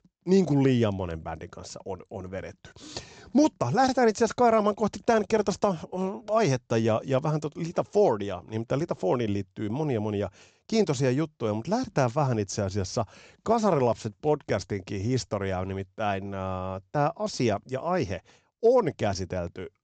niin kuin liian monen bändin kanssa on, on vedetty. Mutta lähdetään itse asiassa kaaraamaan kohti tämän kertaista aihetta ja, ja vähän tuota Lita Fordia. Nimittäin Lita Fordiin liittyy, monia monia kiintoisia juttuja. Mutta lähdetään vähän itse asiassa Kasarilapset podcastinkin historiaa, Nimittäin äh, tämä asia ja aihe on käsitelty